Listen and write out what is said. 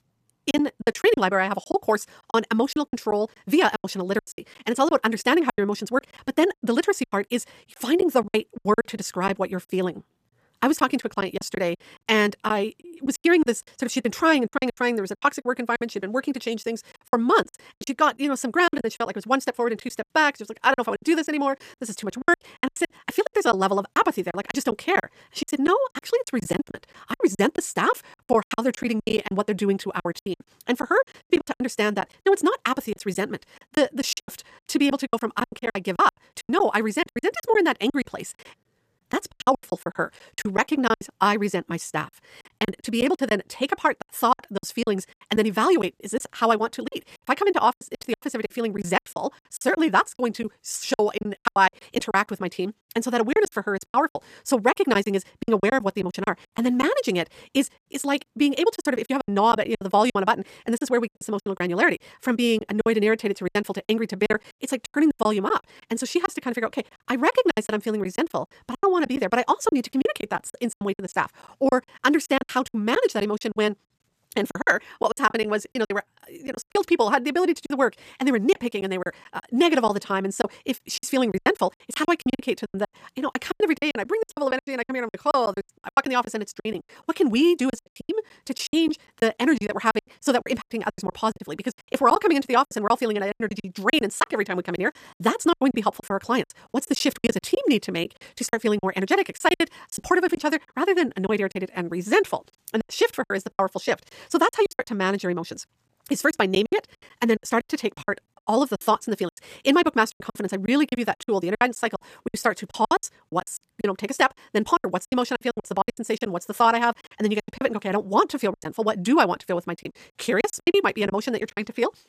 In the training library, I have a whole course. On emotional control via emotional literacy. And it's all about understanding how your emotions work. But then the literacy part is finding the right word to describe what you're feeling. I was talking to a client yesterday and I was hearing this sort of she'd been trying and trying and trying there was a toxic work environment she had been working to change things for months and she'd got you know some ground and then she felt like it was one step forward and two steps back she was like i don't know if i want to do this anymore this is too much work and i said i feel like there's a level of apathy there like i just don't care she said no actually it's resentment i resent the staff for how they're treating me and what they're doing to our team and for her to be able to understand that no it's not apathy it's resentment the the shift to be able to go from i don't care i give up to no i resent resent is more in that angry place that's powerful for her to recognize i resent my staff And to be able to then take apart that thought, those feelings, and then evaluate, is this how I want to lead? If I come into office, into the office every day feeling resentful, certainly that's going to show in how I interact with my team. And so that awareness for her is powerful. So recognizing is being aware of what the emotion are and then managing it is, is like, being able to sort of, if you have a knob, at, you know, the volume on a button, and this is where we get this emotional granularity from being annoyed and irritated to resentful to angry to bitter. It's like turning the volume up. And so she has to kind of figure out, okay, I recognize that I'm feeling resentful, but I don't want to be there. But I also need to communicate that in some way to the staff or understand how to manage that emotion when, and for her, what was happening was, you know, they were. You know, skilled people had the ability to do the work and they were nitpicking and they were uh, negative all the time. And so, if she's feeling resentful, it's how do I communicate to them that, you know, I come in every day and I bring this level of energy and I come here and I'm like, oh, there's, I walk in the office and it's draining. What can we do as a team to change? the energy that we're having so that we're impacting others more positively because if we're all coming into the office and we're all feeling an energy drain and suck every time we come in here that's not going to be helpful for our clients what's the shift we as a team need to make to start feeling more energetic excited supportive of each other rather than annoyed irritated and resentful and that shift for her is the powerful shift so that's how you start to manage your emotions is first by naming it and then starting to take part all of the thoughts and the feelings in my book mastering confidence i really give you that tool the inner guidance cycle where you start to pause what's you know take a step then ponder what's the emotion i'm feeling what's the body sensation what's the thought i have and then you get to pivot and go okay i don't want to feel resentful what do i want to feel with my team curious maybe might be an emotion that you're trying to feel